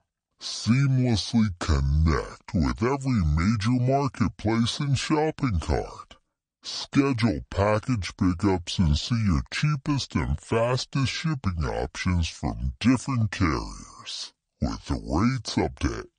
seamlessly connect with every major marketplace and shopping cart. Schedule package pickups and see your cheapest and fastest shipping options from different carriers with rates up to